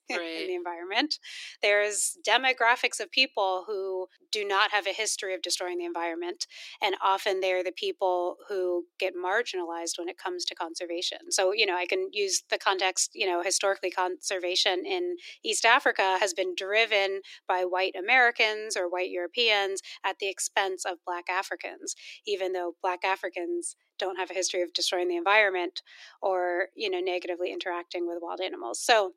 right. in the environment. There's demographics of people who do not have a history of destroying the environment. And often they're the people who get marginalized when it comes to conservation. So, you know, I can use the context, you know, historically conservation in East Africa has been driven by white Americans or white Europeans at the expense of black Africans, even though black africans don't have a history of destroying the environment or you know negatively interacting with wild animals so